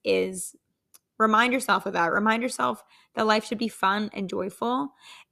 is remind yourself of that remind yourself that life should be fun and joyful